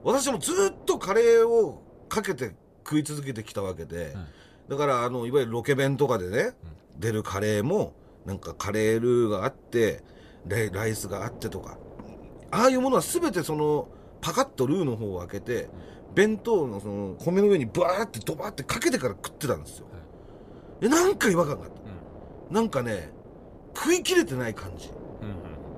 私もずっとカレーをかけて食い続けてきたわけでだからあのいわゆるロケ弁とかでね出るカレーもなんかカレールーがあってライスがあってとかああいうものはすべてそのパカッとルーの方を開けて弁当の,その米の上にブワーってドバーってかけてから食ってたんですよ。なんか違和感があった、うん、なんかね食い切れてない感じ